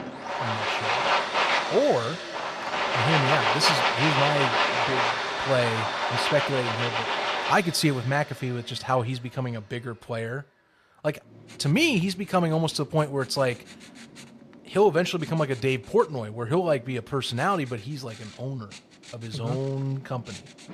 on that show, or and hear me out, this is here's my big play. I'm speculating here, but I could see it with McAfee with just how he's becoming a bigger player. Like to me, he's becoming almost to the point where it's like he'll eventually become like a Dave Portnoy where he'll like be a personality, but he's like an owner of his mm-hmm. own company.